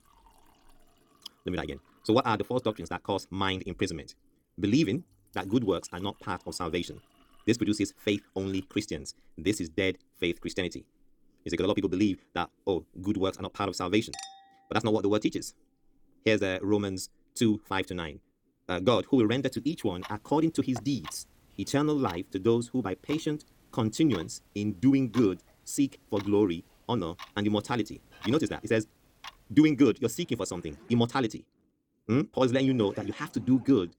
let me read that again so what are the false doctrines that cause mind imprisonment believing that good works are not part of salvation this produces faith-only christians this is dead faith christianity is it because a lot of people believe that oh good works are not part of salvation but that's not what the word teaches here's uh, romans 2 5 to 9 god who will render to each one according to his deeds Eternal life to those who by patient continuance in doing good seek for glory, honor, and immortality. You notice that it says, doing good, you're seeking for something, immortality. Mm? Paul is letting you know that you have to do good